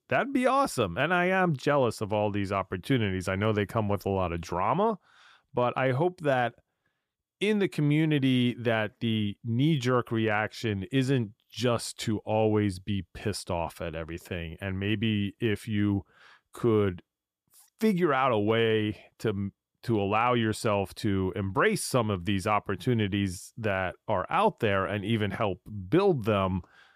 that'd be awesome and i am jealous of all these opportunities i know they come with a lot of drama but i hope that in the community that the knee jerk reaction isn't just to always be pissed off at everything and maybe if you could figure out a way to to allow yourself to embrace some of these opportunities that are out there and even help build them.